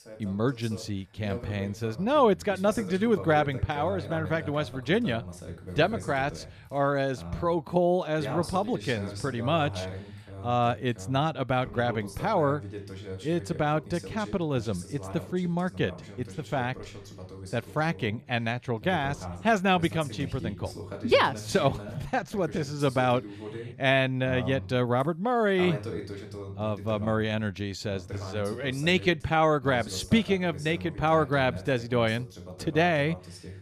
Emergency Campaign, says, No, it's got nothing to do with grabbing power. As a matter of fact, in West Virginia, Democrats are as pro coal as Republicans, pretty much. Uh, it's not about grabbing power. It's about uh, capitalism. It's the free market. It's the fact that fracking and natural gas has now become cheaper than coal. Yes. Yeah. So that's what this is about. And uh, yet, uh, Robert Murray. Of uh, Murray Energy says this is a, a naked power grab. Speaking of naked power grabs, Desi Doyen, today